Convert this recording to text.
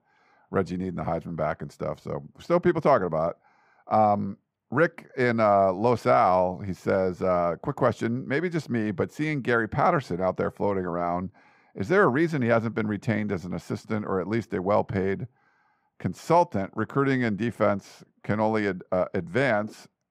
Reggie needing the Heisman back and stuff. So, still people talking about um, Rick in uh, Los Al. He says, uh, "Quick question, maybe just me, but seeing Gary Patterson out there floating around, is there a reason he hasn't been retained as an assistant or at least a well-paid consultant? Recruiting and defense can only ad- uh, advance."